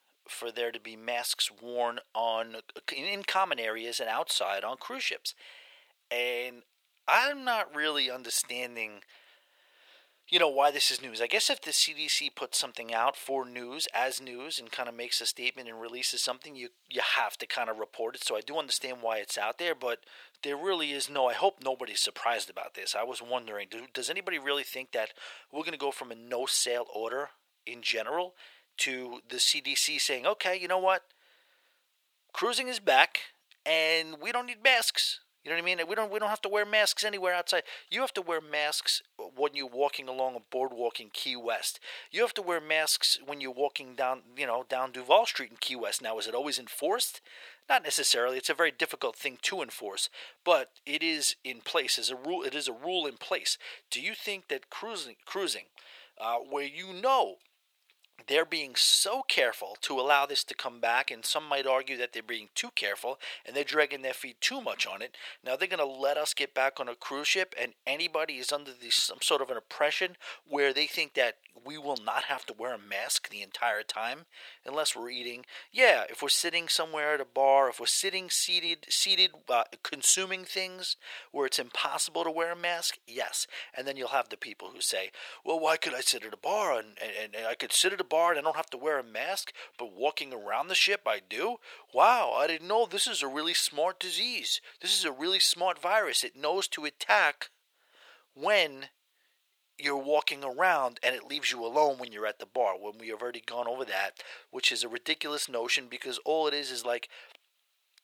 for there to be masks worn on in common areas and outside on cruise ships and I'm not really understanding you know why this is news I guess if the CDC puts something out for news as news and kind of makes a statement and releases something you you have to kind of report it so I do understand why it's out there but there really is no i hope nobody's surprised about this i was wondering do, does anybody really think that we're going to go from a no sale order in general to the cdc saying okay you know what cruising is back and we don't need masks you know what i mean we don't we don't have to wear masks anywhere outside you have to wear masks when you're walking along a boardwalk in key west you have to wear masks when you're walking down you know down duval street in key west now is it always enforced not necessarily. It's a very difficult thing to enforce, but it is in place as a rule. it is a rule in place. Do you think that cruising cruising uh, where you know, they're being so careful to allow this to come back, and some might argue that they're being too careful and they're dragging their feet too much on it. Now they're going to let us get back on a cruise ship, and anybody is under the, some sort of an oppression where they think that we will not have to wear a mask the entire time unless we're eating. Yeah, if we're sitting somewhere at a bar, if we're sitting seated, seated, uh, consuming things where it's impossible to wear a mask, yes. And then you'll have the people who say, "Well, why could I sit at a bar and and, and I could sit at a Bar and I don't have to wear a mask, but walking around the ship, I do. Wow, I didn't know this is a really smart disease. This is a really smart virus. It knows to attack when you're walking around and it leaves you alone when you're at the bar. When we have already gone over that, which is a ridiculous notion because all it is is like